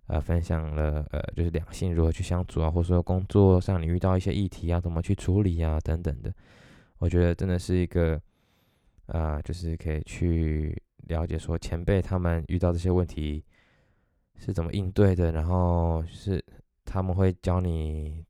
呃分享了呃，就是两性如何去相处啊，或者说工作上你遇到一些议题啊，怎么去处理啊等等的。我觉得真的是一个啊、呃，就是可以去了解说前辈他们遇到这些问题是怎么应对的，然后是他们会教你